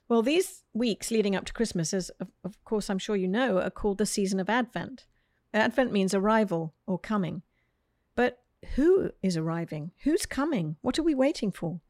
Well, these weeks leading up to Christmas, as of of course I'm sure you know, are called the season of Advent. Advent means arrival or coming. But who is arriving who's coming what are we waiting for